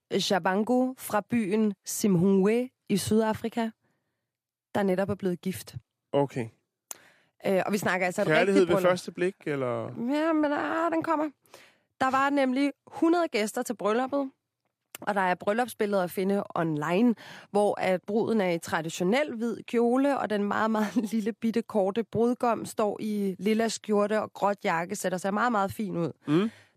Shabangu fra byen Simhue i Sydafrika, der netop er blevet gift. Okay. Æh, og vi snakker altså om et rigtigt brund. ved første blik, eller? Ja, men der, den kommer. Der var nemlig 100 gæster til brylluppet. Og der er bryllupsbilleder at finde online, hvor at bruden er i traditionel hvid kjole, og den meget, meget lille, bitte, korte brudgom står i lilla skjorte og gråt jakke, sætter sig meget, meget fint ud.